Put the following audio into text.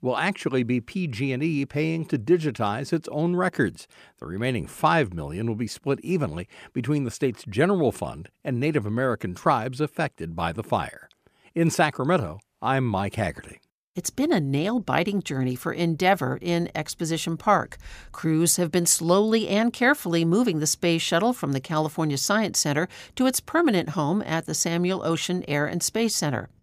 will actually be PG&E paying to digitize its own records remaining five million will be split evenly between the state's general fund and Native American tribes affected by the fire. In Sacramento, I'm Mike Haggerty. It's been a nail-biting journey for Endeavor in Exposition Park. Crews have been slowly and carefully moving the space shuttle from the California Science Center to its permanent home at the Samuel Ocean Air and Space Center.